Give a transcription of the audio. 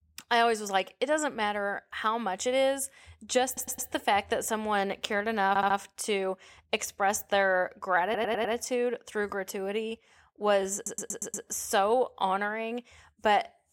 I always was like, it doesn't matter how much it is, just the fact that someone cared enough to express their gratitude through gratuity was so honoring, but